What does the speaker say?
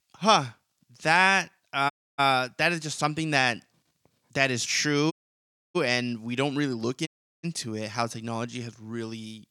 huh, that uh that is just something that that is true and we don't really look into it how technology has really